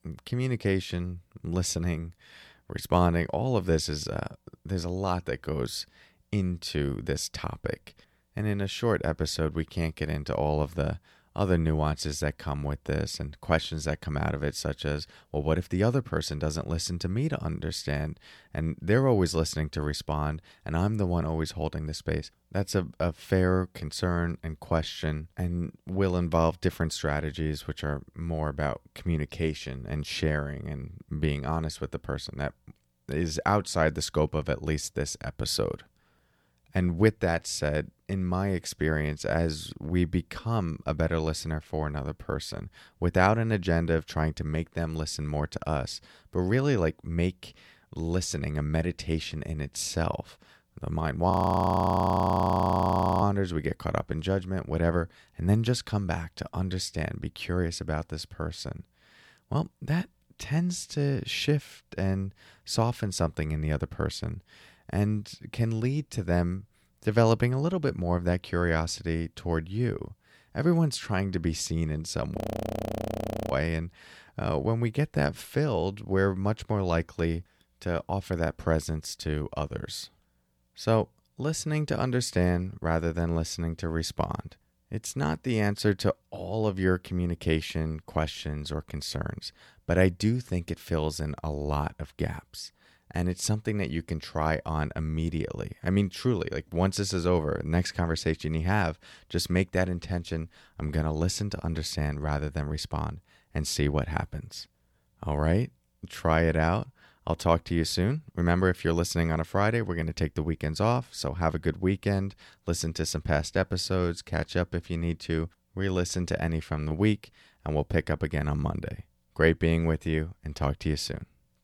communication, listening, responding, all of this is uh, there's a lot that goes into this topic. And in a short episode, we can't get into all of the other nuances that come with this and questions that come out of it, such as, well, what if the other person doesn't listen to me to understand and they're always listening to respond and I'm the one always holding the space? That's a, a fair concern and question and will involve different strategies, which are more about communication and sharing and being honest with the person. That is outside the scope of at least this episode. And with that said, in my experience, as we become a better listener for another person without an agenda of trying to make them listen more to us, but really like make listening a meditation in itself, the mind wanders, we get caught up in judgment, whatever, and then just come back to understand, be curious about this person. Well, that tends to shift and soften something in the other person and can lead to them. Developing a little bit more of that curiosity toward you. Everyone's trying to be seen in some way. And uh, when we get that filled, we're much more likely to offer that presence to others. So, listening to understand rather than listening to respond. It's not the answer to all of your communication questions or concerns, but I do think it fills in a lot of gaps. And it's something that you can try on immediately. I mean, truly, like once this is over, the next conversation you have, just make that intention. I'm gonna listen to understand rather than respond and see what happens. All right, try it out. I'll talk to you soon. Remember, if you're listening on a Friday, we're gonna take the weekends off. So have a good weekend. Listen to some past episodes, catch up if you need to, re-listen to any from the week, and we'll pick up again on Monday. Great being with you and talk to you soon.